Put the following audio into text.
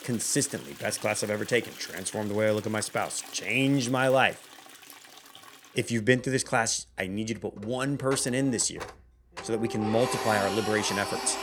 consistently best class I've ever taken, transformed the way I look at my spouse, changed my life. If you've been through this class, I need you to put one person in this year so that we can multiply our liberation efforts.